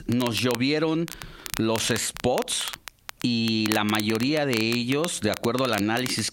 nos llovieron... Los spots y la mayoría de ellos, de acuerdo al análisis